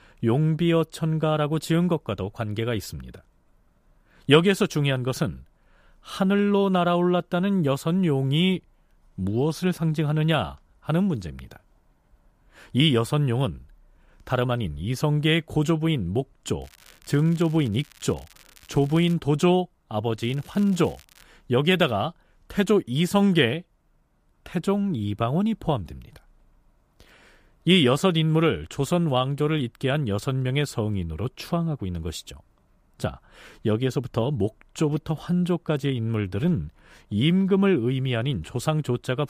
용비어천가라고 지은 것과도 관계가 있습니다. 여기에서 중요한 것은 하늘로 날아올랐다는 여섯 용이 무엇을 상징하느냐 하는 문제입니다. 이 여섯 용은 다름 아닌 이성계의 고조부인 목조, 증조부인 익조, 조부인 도조 아버지인 환조. 여기에다가 태조 이성계, 태종 이방원이 포함됩니다. 이 여섯 인물을 조선 왕조를 있게 한 여섯 명의 성인으로 추앙하고 있는 것이죠. 자, 여기에서부터 목조부터 환조까지의 인물들은 임금을 의미하는 조상조자가